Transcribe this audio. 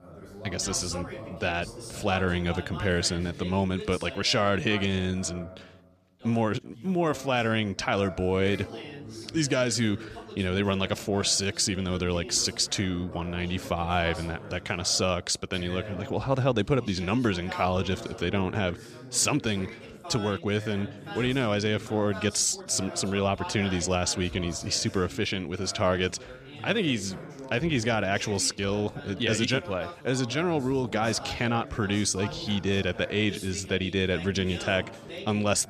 I guess this isn't that flattering of a comparison at the moment, but like Richard Higgins and more more flattering Tyler Boyd, these guys who. You know they run like a four six, even though they're like 6-2, 195, and that that kind of sucks. But then you look and you're like, well, how the hell do they put up these numbers in college if, if they don't have something to work with? And what do you know? Isaiah Ford gets some, some real opportunities last week, and he's, he's super efficient with his targets. I think he's I think he's got actual skill yeah, as he a general play. As a general rule, guys cannot produce like he did at the age that he did at Virginia Tech unless